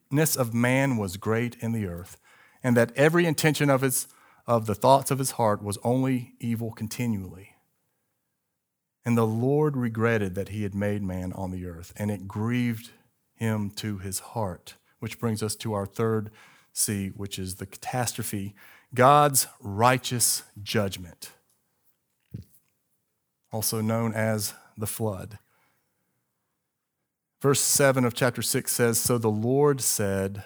of man was great in the earth and that every intention of, his, of the thoughts of his heart was only evil continually. And the Lord regretted that he had made man on the earth, and it grieved him to his heart. Which brings us to our third C, which is the catastrophe God's righteous judgment, also known as the flood. Verse 7 of chapter 6 says So the Lord said,